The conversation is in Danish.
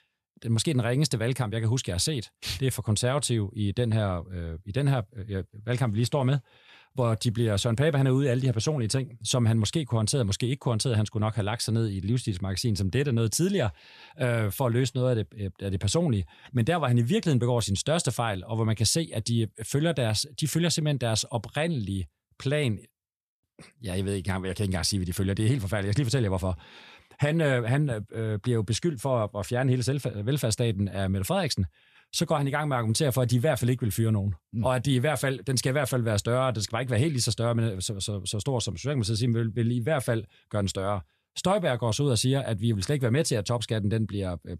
det er måske den ringeste valgkamp, jeg kan huske, jeg har set. Det er for konservativ i den her, øh, i den her valgkamp, vi lige står med, hvor de bliver Søren Pape, han er ude i alle de her personlige ting, som han måske kunne håndtere, måske ikke kunne håndtere. Han skulle nok have lagt sig ned i et livsstilsmagasin som dette noget tidligere, øh, for at løse noget af det, af det personlige. Men der, hvor han i virkeligheden begår sin største fejl, og hvor man kan se, at de følger, deres, de følger simpelthen deres oprindelige plan, Ja, jeg ved ikke engang, jeg kan ikke engang sige, at de følger. Det er helt forfærdeligt. Jeg skal lige fortælle jer, hvorfor. Han, øh, han øh, bliver jo beskyldt for at, at fjerne hele selvfærd, velfærdsstaten af Mette Frederiksen. Så går han i gang med at argumentere for, at de i hvert fald ikke vil fyre nogen. Mm. Og at de i hvert fald, den skal i hvert fald være større. Den skal bare ikke være helt lige så større, men så, så, så, så stor som siger, vi vil i hvert fald gøre den større. Støjberg går så ud og siger, at vi vil slet ikke være med til, at topskatten den bliver,